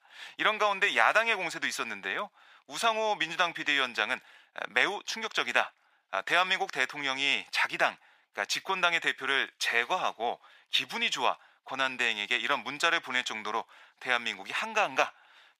이런 가운데 야당의 공세도 있었는데요. 우상호 민주당 비대위원장은 매우 충격적이다. 대한민국 대통령이 자기당, 그니까 집권당의 대표를 제거하고 기분이 좋아 권한대행에게 이런 문자를 보낼 정도로 대한민국이 한가한가.